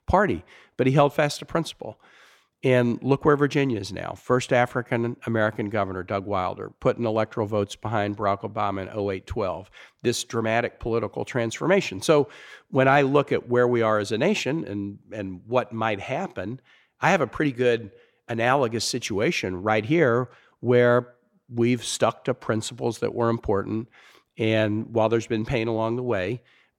Party, but he held fast to principle and look where virginia is now first african american governor doug wilder putting electoral votes behind barack obama in 0812. this dramatic political transformation so when i look at where we are as a nation and, and what might happen i have a pretty good analogous situation right here where we've stuck to principles that were important and while there's been pain along the way